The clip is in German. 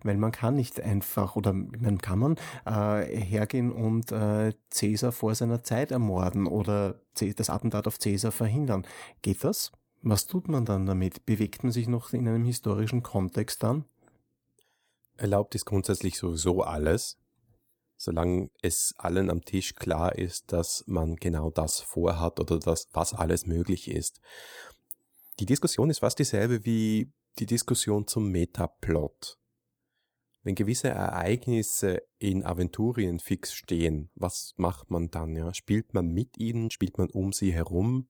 Weil man kann nicht einfach oder man kann man, äh, hergehen und äh, Cäsar vor seiner Zeit ermorden oder das Attentat auf Cäsar verhindern. Geht das? Was tut man dann damit? Bewegt man sich noch in einem historischen Kontext dann? Erlaubt ist grundsätzlich sowieso alles. Solange es allen am Tisch klar ist, dass man genau das vorhat oder das, was alles möglich ist. Die Diskussion ist fast dieselbe wie die Diskussion zum Metaplot. Wenn gewisse Ereignisse in Aventurien fix stehen, was macht man dann? Ja? Spielt man mit ihnen? Spielt man um sie herum?